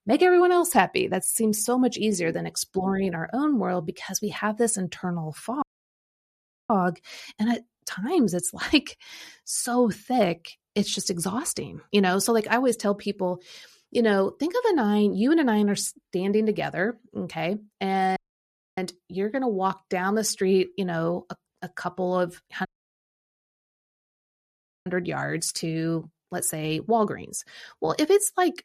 make everyone else happy. That seems so much easier than exploring our own world because we have this internal fog and it. Times it's like so thick, it's just exhausting, you know. So, like, I always tell people, you know, think of a nine, you and a nine are standing together, okay, and you're gonna walk down the street, you know, a a couple of hundred yards to, let's say, Walgreens. Well, if it's like